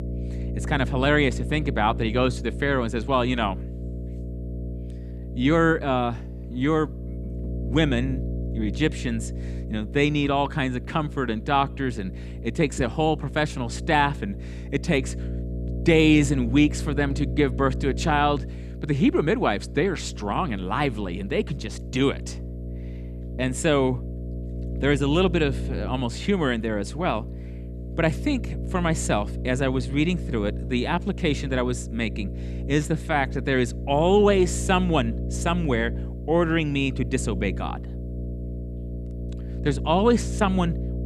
it's kind of hilarious to think about that he goes to the Pharaoh and says, well, you know, your, uh, your women your Egyptians you know they need all kinds of comfort and doctors and it takes a whole professional staff and it takes days and weeks for them to give birth to a child but the hebrew midwives they're strong and lively and they can just do it and so there is a little bit of uh, almost humor in there as well but i think for myself as i was reading through it the application that i was making is the fact that there is always someone somewhere ordering me to disobey god there's always someone